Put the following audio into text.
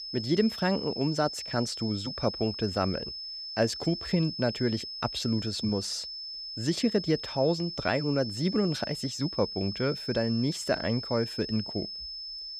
Mit jedem Franken Umsatz kannst du Superpunkte sammeln. Als coop natürlich absolutes Muss. Sichere dir 1337 Superpunkte für deine nächste Einkäufe in Coop.